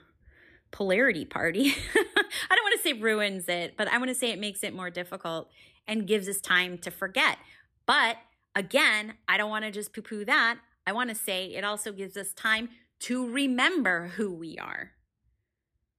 polarity party. I don't want to say ruins it, but I want to say it makes it more difficult and gives us time to forget. But again, I don't want to just poo poo that. I want to say it also gives us time to remember who we are.